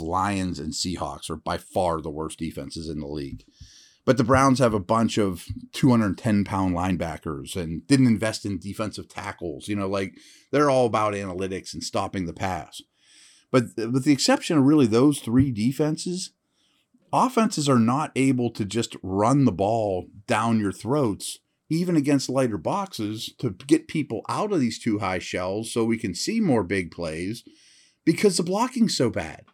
Lions and Seahawks are by far the worst defenses in the league. But the Browns have a bunch of 210 pound linebackers and didn't invest in defensive tackles. You know, like they're all about analytics and stopping the pass. But th- with the exception of really those three defenses, offenses are not able to just run the ball down your throats, even against lighter boxes, to get people out of these two high shells so we can see more big plays because the blocking's so bad.